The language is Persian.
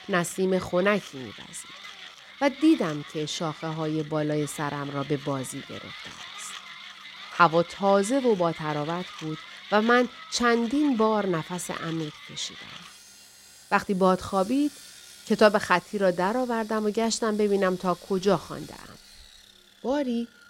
نسیم خنکی میوزید و دیدم که شاخه های بالای سرم را به بازی گرفته است. هوا تازه و با تراوت بود و من چندین بار نفس عمیق کشیدم. وقتی باد خوابید کتاب خطی را درآوردم و گشتم ببینم تا کجا خاندم. باری